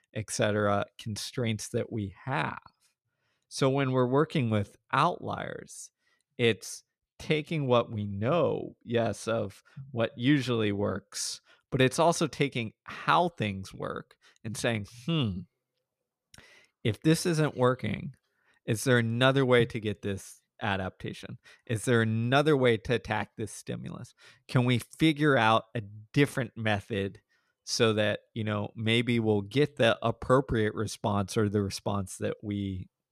et cetera, constraints that we have. So when we're working with outliers, it's taking what we know, yes, of what usually works, but it's also taking how things work and saying, hmm, if this isn't working, is there another way to get this adaptation is there another way to attack this stimulus can we figure out a different method so that you know maybe we'll get the appropriate response or the response that we